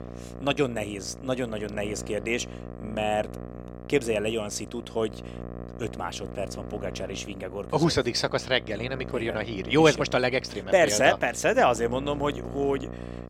Nagyon nehéz, nagyon-nagyon nehéz kérdés, mert képzelje el egy olyan szitút, hogy öt másodperc van Pogácsár és Vingegor között. A 20. szakasz reggelén, amikor Én. jön a hír. Jó, Én ez most a legextrémebb Persze, példa. persze, de azért mondom, hogy, hogy